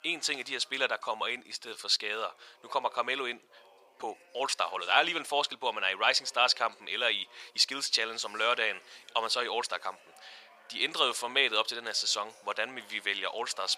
ting er de her spillere, der kommer ind i stedet for skader. Nu kommer Carmelo ind på All Star holdet. Der er alligevel en forskel på, om man er i Rising Stars kampen eller i, i Skills Challenge om lørdagen, og om man så er i All Star kampen. De ændrede jo formatet op til den her sæson, hvordan vi vælger